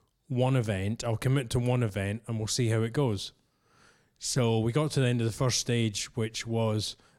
one event, I'll commit to one event, and we'll see how it goes. So we got to the end of the first stage, which was